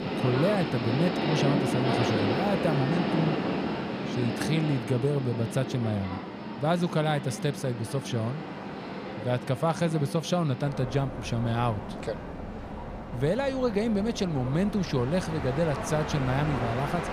קולע את הבאמת, כמו שאמרת, הסלים החשובים, היה את המומנטום שהתחיל להתגבר בצד של מיאמי. ואז הוא קלע את הסטפ סייד בסוף שעון, וההתקפה אחרי זה בסוף שעון נתן את הג'אמפ שם מהאאוט. כן. ואלה היו רגעים באמת של מומנטום שהולך וגדל הצד של מיאמי והלחץ.